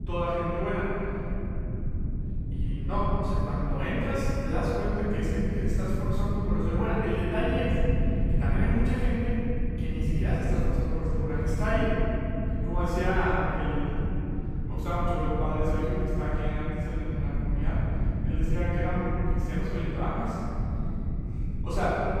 toda gente buena. Y no, o sea, cuando entras te das cuenta que es gente que se está esforzando por ser buena. El detalle es que también hay mucha gente que ni siquiera se está esforzando por ser buena, que está ahí. Como decía el, me gustaba mucho el padre Sergio, que estaba aquí antes en, en la comunidad, él decía que eran cristianos calentabancas. O sea,